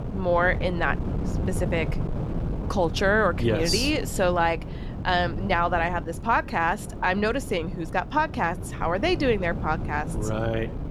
more in that specific culture or community. Yes. So, like, um, now that I have this podcast, I'm noticing who's got podcasts. How are they doing their podcasts? Right.